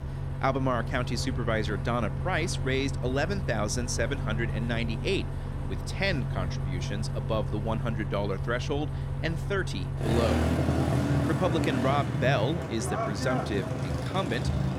Albemarle County Supervisor Donna Price raised $11,798, with 10 contributions above the $100 threshold and 30 below. Republican Rob Bell is the presumptive incumbent,